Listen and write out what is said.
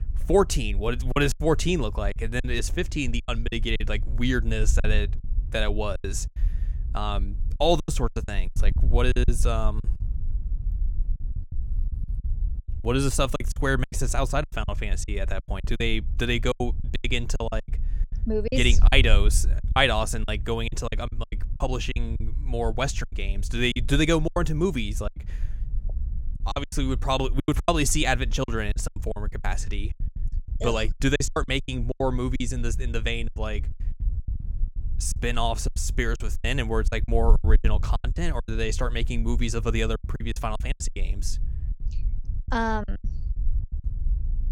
14 what, what does 14 look like and then is 15 the unmitigated like weirdness that it that it was um, all those sorts of things like what is um what is the stuff like square makes us outside of final fantasy at that point do they do they go big into like movies getting idos idos and like going into like i um, like publishing more western games do they do they go more into movies like obviously we would probably we would probably see advent children in some form or capacity but yeah. like do they start making more movies in this in the vein of like spin-offs of spirits within and where it's like more original content or do they start making movies of the other previous final fantasy games um